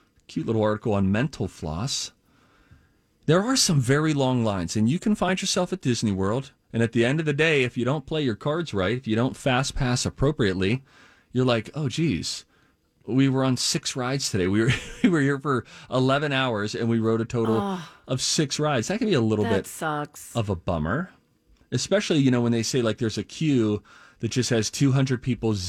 Cute little article on mental floss. There are some very long lines and you can find yourself at Disney World and at the end of the day if you don't play your cards right, if you don't fast pass appropriately, you're like, "Oh jeez." we were on six rides today. We were, we were here for 11 hours and we rode a total oh, of six rides. That can be a little bit sucks. of a bummer. Especially, you know, when they say like there's a queue that just has 200 people